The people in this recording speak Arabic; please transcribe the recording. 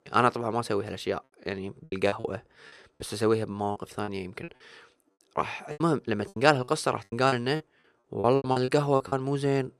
انا طبعا ما اسوي هالاشياء يعني بالقهوه بس اسويها بمواقف ثانيه يمكن راح المهم لما تنقال هالقصه راح تنقال انه والله ما القهوه كان مو زين